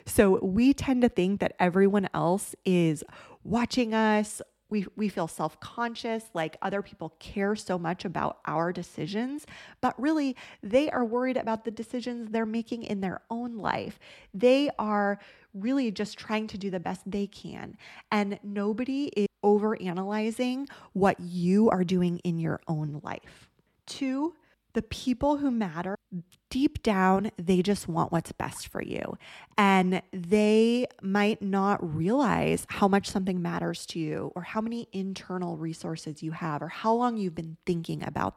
So, we tend to think that everyone else is. Watching us, we, we feel self conscious, like other people care so much about our decisions, but really they are worried about the decisions they're making in their own life. They are really just trying to do the best they can, and nobody is over analyzing what you are doing in your own life. Two, the people who matter. Deep down, they just want what's best for you. And they might not realize how much something matters to you, or how many internal resources you have, or how long you've been thinking about